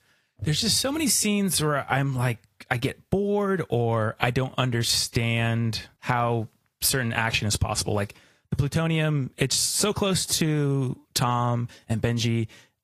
there's just so many scenes where I'm like, I get bored or I don't understand how certain action is possible. Like the plutonium, it's so close to Tom and Benji,